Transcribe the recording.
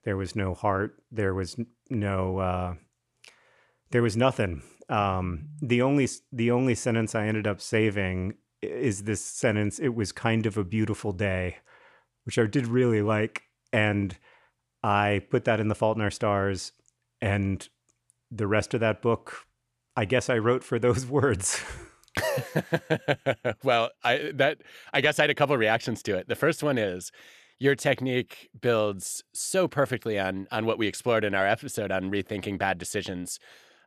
There was no heart. There was no. Uh, there was nothing. Um, the only the only sentence I ended up saving is this sentence: "It was kind of a beautiful day," which I did really like, and I put that in *The Fault in Our Stars*. And the rest of that book, I guess, I wrote for those words. well, I, that, I guess I had a couple of reactions to it. The first one is your technique builds so perfectly on, on what we explored in our episode on rethinking bad decisions,